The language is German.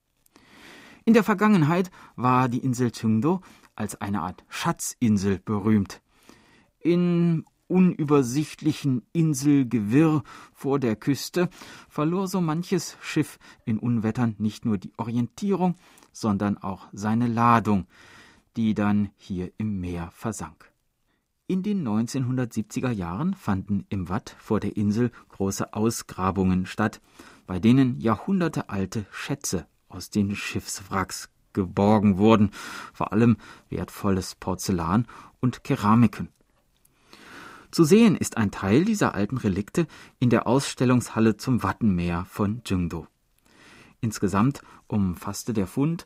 In der Vergangenheit war die Insel Züngdo als eine Art Schatzinsel berühmt. In Unübersichtlichen Inselgewirr vor der Küste verlor so manches Schiff in Unwettern nicht nur die Orientierung, sondern auch seine Ladung, die dann hier im Meer versank. In den 1970er Jahren fanden im Watt vor der Insel große Ausgrabungen statt, bei denen jahrhundertealte Schätze aus den Schiffswracks geborgen wurden, vor allem wertvolles Porzellan und Keramiken. Zu sehen ist ein Teil dieser alten Relikte in der Ausstellungshalle zum Wattenmeer von Jungdo. Insgesamt umfasste der Fund